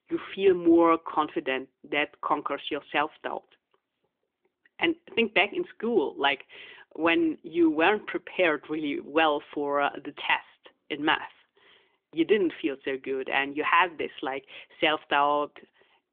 you feel more confident that conquers your self doubt. And think back in school, like when you weren't prepared really well for the test in math, you didn't feel so good and you had this like self doubt.